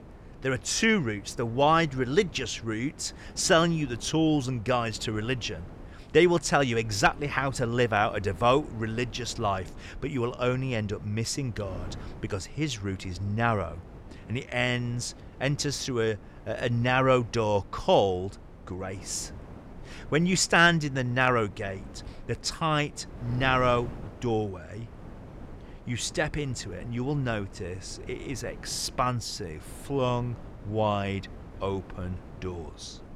There are two routes the wide religious route, selling you the tools and guides to religion. They will tell you exactly how to live out a devout religious life, but you will only end up missing God because His route is narrow and it ends enters through a, a narrow door called grace when you stand in the narrow gate the tight narrow doorway you step into it and you will notice it is expansive flung wide open doors